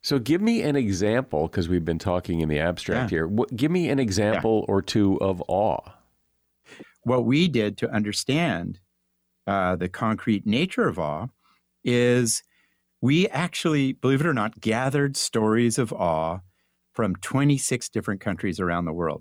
So give me an example, because we've been talking in the abstract yeah. here. W- give me an example yeah. or two of awe. What we did to understand uh, the concrete nature of awe is. We actually believe it or not gathered stories of awe from 26 different countries around the world,